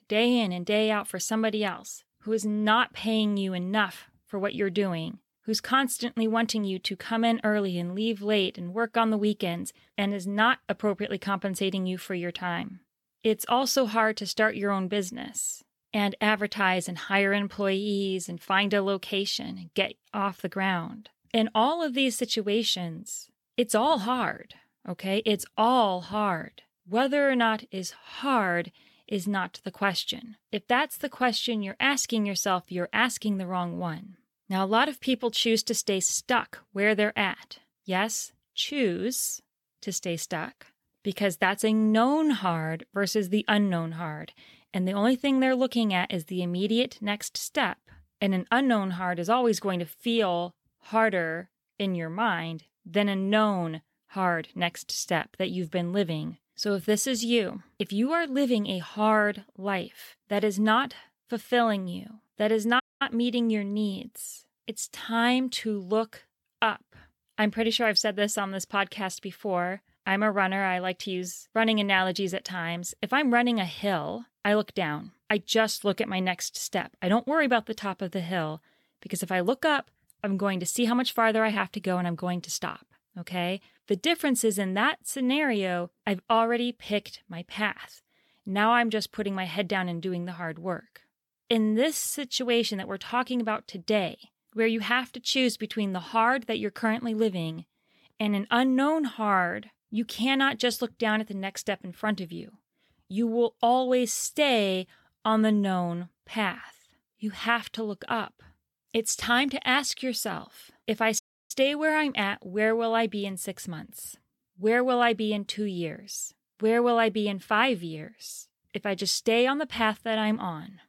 day in and day out for somebody else who is not paying you enough for what you're doing who's constantly wanting you to come in early and leave late and work on the weekends and is not appropriately compensating you for your time. It's also hard to start your own business and advertise and hire employees and find a location and get off the ground. In all of these situations, it's all hard, okay? It's all hard. Whether or not is hard is not the question. If that's the question you're asking yourself, you're asking the wrong one. Now, a lot of people choose to stay stuck where they're at. Yes, choose to stay stuck because that's a known hard versus the unknown hard. And the only thing they're looking at is the immediate next step. And an unknown hard is always going to feel harder in your mind than a known hard next step that you've been living. So, if this is you, if you are living a hard life that is not fulfilling you, that is not meeting your needs, It's time to look up. I'm pretty sure I've said this on this podcast before. I'm a runner. I like to use running analogies at times. If I'm running a hill, I look down. I just look at my next step. I don't worry about the top of the hill because if I look up, I'm going to see how much farther I have to go and I'm going to stop. Okay. The difference is in that scenario, I've already picked my path. Now I'm just putting my head down and doing the hard work. In this situation that we're talking about today, where you have to choose between the hard that you're currently living and an unknown hard, you cannot just look down at the next step in front of you. You will always stay on the known path. You have to look up. It's time to ask yourself if I stay where I'm at, where will I be in six months? Where will I be in two years? Where will I be in five years? If I just stay on the path that I'm on.